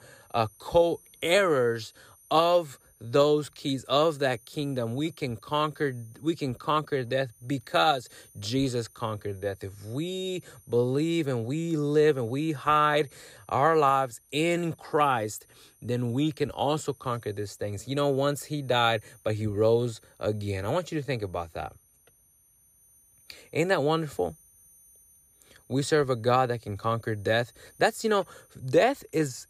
a co-heirs of those keys of that kingdom we can conquer we can conquer death because jesus conquered death if we believe and we live and we hide our lives in christ then we can also conquer these things you know once he died but he rose again i want you to think about that ain't that wonderful we serve a god that can conquer death that's you know death is